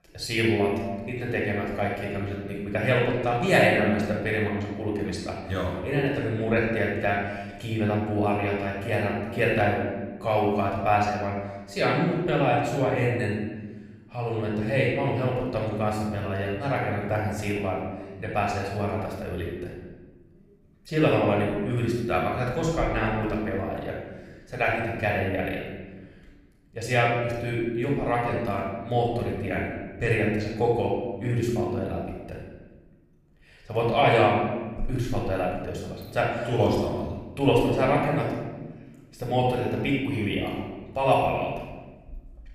sillat, niiden tekemät kaikki tämmöiset, mikä helpottaa vielä enemmän sitä pelimaailmassa kulkemista. Joo. Enää ei tarvitse murehtia, että pitää kiivetä vuoria tai kiertää joku kaukaa, että pääsee vaan. Siellä on muut pelaajat sua ennen halunnut, että hei, mä haluan helpottaa mun kanssa pelaajia, mä rakennan tähän sillan, ne pääsee suoraan tästä ylitte. Sillä tavalla niin kun yhdistytään, vaikka sä et koskaan näe muita pelaajia. Sä näet niiden kädenjäljen. Ja siellä pystyy jopa rakentamaan moottoritien periaatteessa koko Yhdysvaltojen läpitte. Sä voit ajaa Yhdysvaltojen läpitte jossain vaiheessa. Sä, tulostamalla. Tulostamalla. Sä rakennat sitä tätä pikkuhiljaa palapalalta.